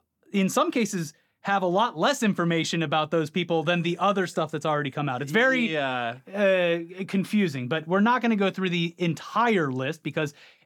in some cases have a lot less information about those people than the other stuff that's already come out. It's very yeah. uh, confusing, but we're not going to go through the entire list because.